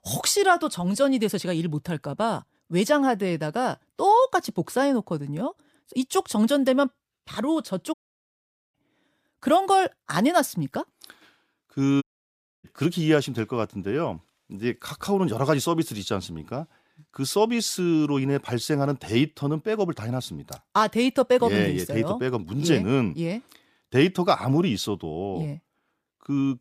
혹시라도 정전이 돼서 제가 일 못할까봐 외장 하드에다가 똑같이 복사해 놓거든요. 이쪽 정전되면 바로 저쪽 그런 걸안 해놨습니까? 그 그렇게 이해하시면 될것 같은데요. 이제 카카오는 여러 가지 서비스를 있지 않습니까? 그 서비스로 인해 발생하는 데이터는 백업을 다 해놨습니다. 아 데이터 백업은 예, 예, 있어요. 네, 데이터 백업 문제는 예. 데이터가 아무리 있어도 예. 그